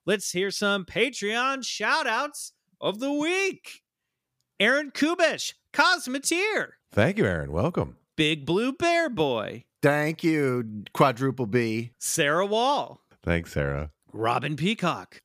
let's hear some patreon shout outs of the week aaron kubish tier thank you aaron welcome Big Blue Bear boy. Thank you, Quadruple B. Sarah Wall. Thanks, Sarah. Robin Peacock.